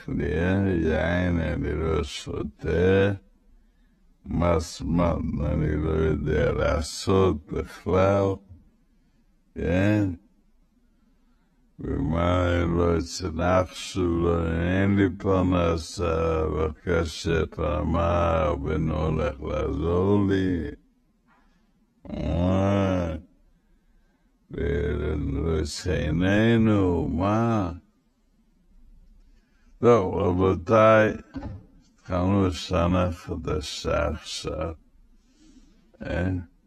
לי, אה? יין, אני לא שותה. מה זמן אני לא יודע לעשות בכלל, כן? ומה, אני לא אצל אף שהוא, לא עניין לי פרנסה, וכאשר אמר, בן הולך לעזור לי. מה? ולשנינו, מה? טוב, רבותיי, התחלנו שנה חדשה עכשיו. אה?